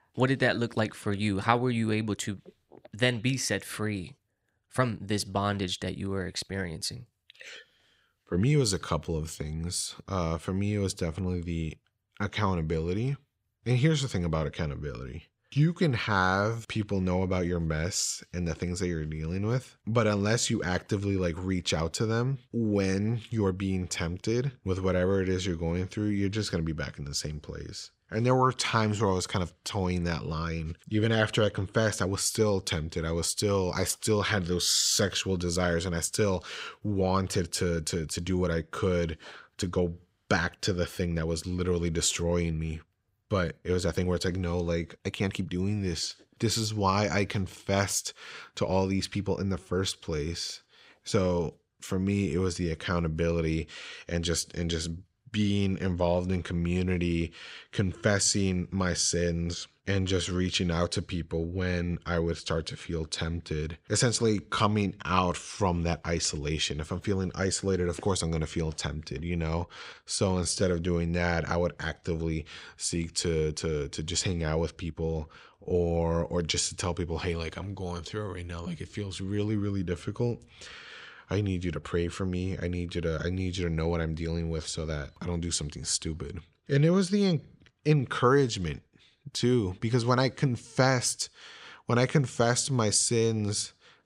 what did that look like for you how were you able to then be set free from this bondage that you were experiencing for me it was a couple of things uh, for me it was definitely the accountability and here's the thing about accountability you can have people know about your mess and the things that you're dealing with but unless you actively like reach out to them when you're being tempted with whatever it is you're going through you're just going to be back in the same place and there were times where I was kind of towing that line. Even after I confessed, I was still tempted. I was still I still had those sexual desires and I still wanted to to to do what I could to go back to the thing that was literally destroying me. But it was that thing where it's like, no, like I can't keep doing this. This is why I confessed to all these people in the first place. So for me it was the accountability and just and just being involved in community, confessing my sins and just reaching out to people when I would start to feel tempted. Essentially coming out from that isolation. If I'm feeling isolated, of course I'm gonna feel tempted, you know? So instead of doing that, I would actively seek to, to to just hang out with people or or just to tell people, hey, like I'm going through it right now. Like it feels really, really difficult i need you to pray for me i need you to i need you to know what i'm dealing with so that i don't do something stupid and it was the encouragement too because when i confessed when i confessed my sins